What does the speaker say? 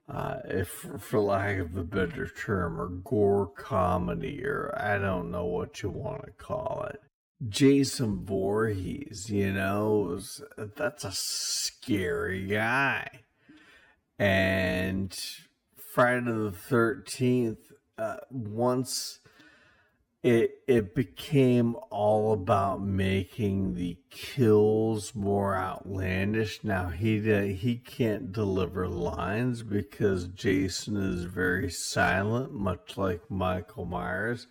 if for lack of a better term, or gore comedy, or I don't know what you want to call it. Jason Voorhees, you know, was, that's a scary guy and. Friday the Thirteenth. Uh, once it, it became all about making the kills more outlandish. Now he he can't deliver lines because Jason is very silent, much like Michael Myers.